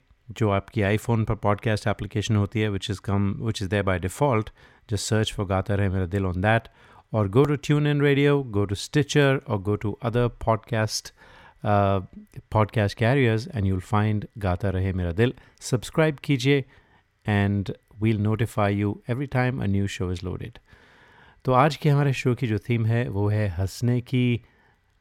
jo iphone per podcast application hoti hai, which is come which is there by default just search for "Gata rahim Mera dil on that or go to tune in radio go to stitcher or go to other podcast uh, podcast carriers and you'll find "Gata rahim Mera dil subscribe kijiye and we'll notify you every time a new show is loaded तो आज के हमारे show की जो theme है वो है हंसने की